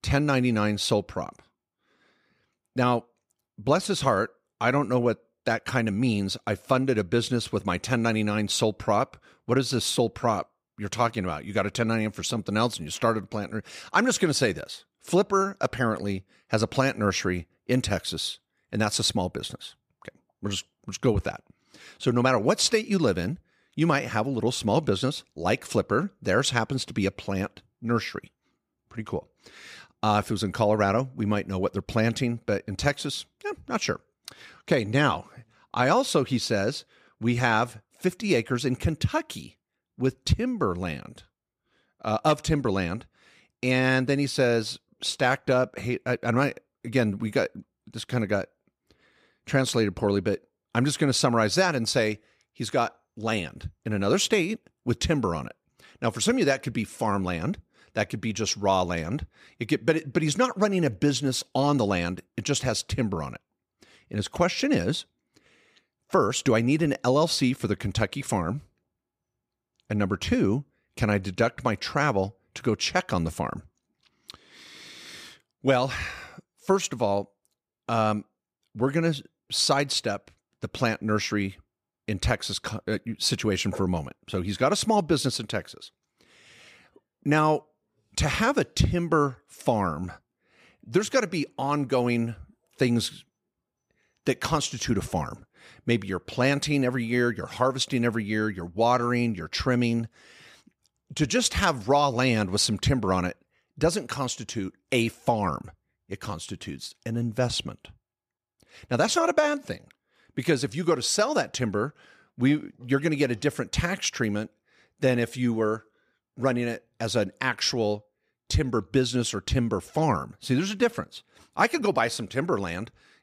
soul prop. Now, bless his heart, I don't know what that kind of means. I funded a business with my 1099 soul prop. What is this soul prop you're talking about? You got a 1099 for something else and you started a plant nursery. I'm just going to say this Flipper apparently has a plant nursery in Texas. And that's a small business. Okay, we'll just, we'll just go with that. So, no matter what state you live in, you might have a little small business like Flipper. Theirs happens to be a plant nursery, pretty cool. Uh, if it was in Colorado, we might know what they're planting, but in Texas, yeah, not sure. Okay, now I also he says we have 50 acres in Kentucky with timberland, uh, of timberland, and then he says stacked up. Hey, i, I might again. We got this kind of got. Translated poorly, but I'm just going to summarize that and say he's got land in another state with timber on it. Now, for some of you, that could be farmland. That could be just raw land. But but he's not running a business on the land. It just has timber on it. And his question is first, do I need an LLC for the Kentucky farm? And number two, can I deduct my travel to go check on the farm? Well, first of all, um, we're going to. Sidestep the plant nursery in Texas situation for a moment. So he's got a small business in Texas. Now, to have a timber farm, there's got to be ongoing things that constitute a farm. Maybe you're planting every year, you're harvesting every year, you're watering, you're trimming. To just have raw land with some timber on it doesn't constitute a farm, it constitutes an investment. Now, that's not a bad thing, because if you go to sell that timber, we, you're going to get a different tax treatment than if you were running it as an actual timber business or timber farm. See, there's a difference. I could go buy some timber land